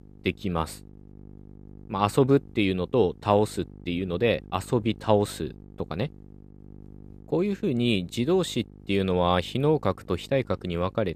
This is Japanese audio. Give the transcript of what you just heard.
できます。まあ、遊ぶっていうのと倒すっていうので遊び倒すとかねこういうふうに自動詞っていうのは非能格と非対格に分かれ